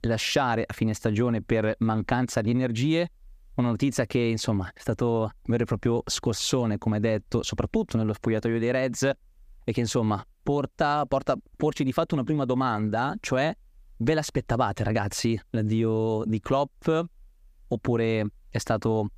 lasciare a fine stagione per mancanza di energie. Una notizia che, insomma, è stato un vero e proprio scossone, come detto, soprattutto nello spogliatoio dei Reds. E che, insomma, porta a porci di fatto una prima domanda, cioè. Ve l'aspettavate ragazzi l'addio di Klopp oppure è stato